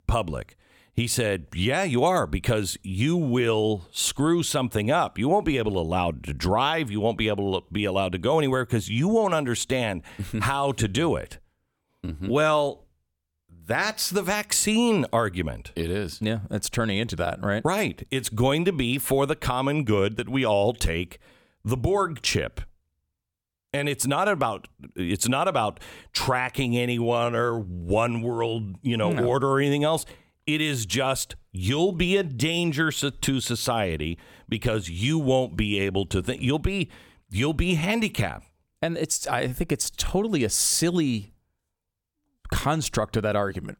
public? he said yeah you are because you will screw something up you won't be able to, allow to drive you won't be able to be allowed to go anywhere because you won't understand how to do it mm-hmm. well that's the vaccine argument it is yeah it's turning into that right right it's going to be for the common good that we all take the borg chip and it's not about it's not about tracking anyone or one world you know no. order or anything else it is just you'll be a danger to society because you won't be able to think. You'll be you'll be handicapped, and it's. I think it's totally a silly construct of that argument,